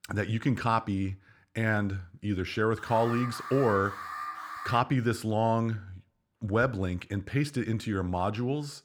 that you can copy and either share with colleagues or copy this long web link and paste it into your modules